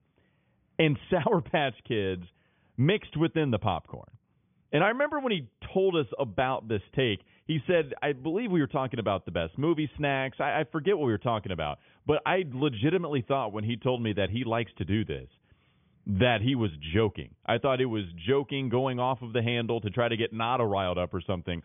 and sour patch kids mixed within the popcorn and I remember when he told us about this take, he said, I believe we were talking about the best movie snacks. I forget what we were talking about, but I legitimately thought when he told me that he likes to do this, that he was joking. I thought it was joking going off of the handle to try to get Nada riled up or something.